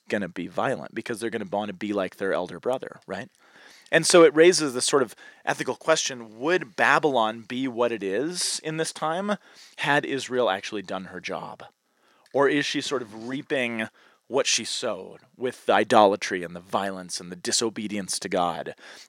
going to be violent because they're going to want to be like their elder brother, right? And so it raises the sort of ethical question would Babylon be what it is in this time had Israel actually done her job? Or is she sort of reaping what she sowed with the idolatry and the violence and the disobedience to God?